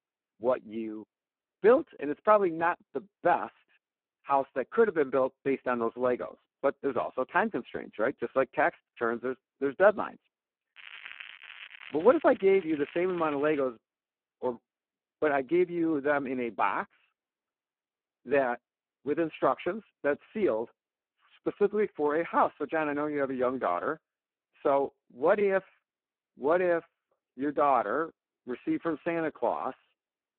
what you built. And it's probably not the best house that could have been built based on those Legos, but there's also time constraints, right? Just like tax returns, there's, there's deadlines. But what if I gave you the same amount of Legos? But I gave you them in a box that, with instructions, that's sealed, specifically for a house. So, John, I know you have a young daughter. So, what if, what if your daughter received from Santa Claus